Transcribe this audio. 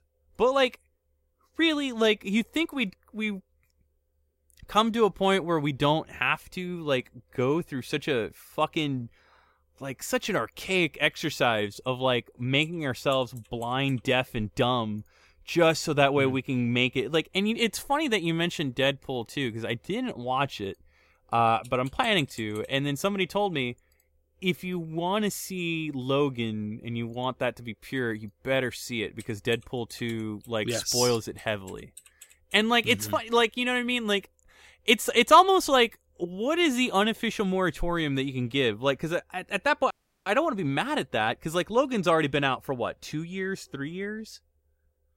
But like, really, like you think we we come to a point where we don't have to like go through such a fucking like such an archaic exercise of like making ourselves blind, deaf, and dumb just so that way yeah. we can make it like. And it's funny that you mentioned Deadpool too because I didn't watch it. Uh, but I'm planning to. And then somebody told me, if you want to see Logan and you want that to be pure, you better see it because Deadpool 2 like yes. spoils it heavily. And like mm-hmm. it's fi- like you know what I mean. Like it's it's almost like what is the unofficial moratorium that you can give? Like because at, at that point I don't want to be mad at that because like Logan's already been out for what two years, three years.